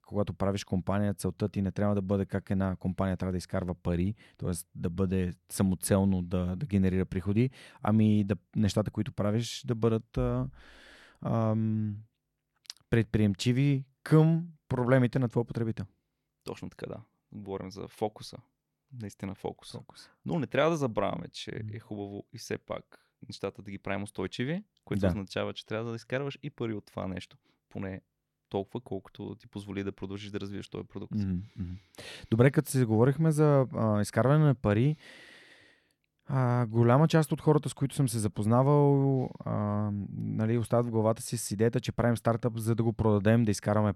когато правиш компания, целта ти не трябва да бъде как една компания трябва да изкарва пари, т.е. да бъде самоцелно да, да генерира приходи, ами да нещата, които правиш, да бъдат а, ам, предприемчиви към проблемите на твоя потребител. Точно така, да. Говорим за фокуса. Наистина фокус. фокус. Но не трябва да забравяме, че е хубаво и все пак нещата да ги правим устойчиви, което да. означава, че трябва да изкарваш и пари от това нещо. Поне толкова, колкото ти позволи да продължиш да развиеш този продукт. М-м-м. Добре, като си говорихме за а, изкарване на пари, а, голяма част от хората, с които съм се запознавал, нали, остават в главата си с идеята, че правим стартап, за да го продадем, да изкарваме